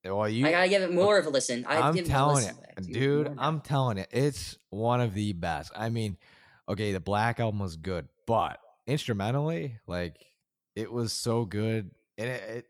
Well, you, I gotta give it more look, of a listen. I've I'm given telling it, you, I've dude. It I'm now. telling you, It's one of the best. I mean, okay, the black album was good, but instrumentally, like, it was so good. And it, it,